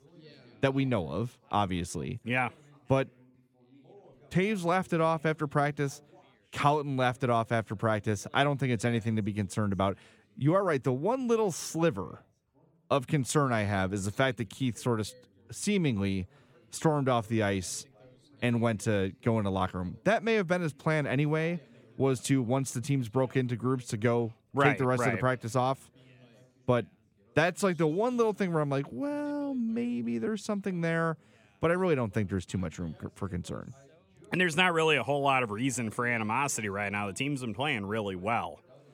that we know of, obviously. Yeah. But Taves laughed it off after practice. Cowton laughed it off after practice. I don't think it's anything to be concerned about. You are right. The one little sliver. Of concern, I have is the fact that Keith sort of st- seemingly stormed off the ice and went to go into the locker room. That may have been his plan anyway, was to once the teams broke into groups to go right, take the rest right. of the practice off. But that's like the one little thing where I'm like, well, maybe there's something there, but I really don't think there's too much room c- for concern. And there's not really a whole lot of reason for animosity right now. The team's been playing really well.